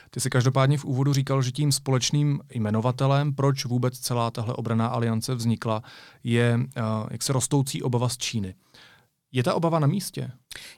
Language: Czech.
Ty si každopádně v úvodu říkal, že tím společným jmenovatelem, proč vůbec celá tahle obraná aliance vznikla, je uh, jak se rostoucí obava z Číny. Je ta obava na místě?